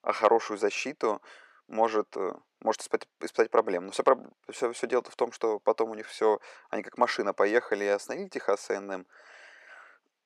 о а хорошую защиту может, может испытать проблем. Но все, про... все, все дело-то в том, что потом у них все, они как машина поехали и остановили тиха и